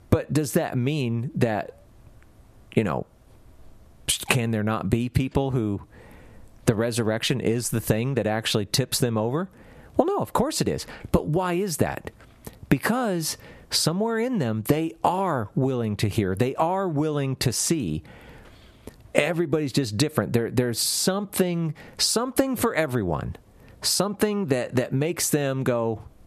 But does that mean that you know can there not be people who the resurrection is the thing that actually tips them over? Well no, of course it is. But why is that? Because somewhere in them they are willing to hear, they are willing to see. Everybody's just different. There, there's something, something for everyone, something that, that makes them go,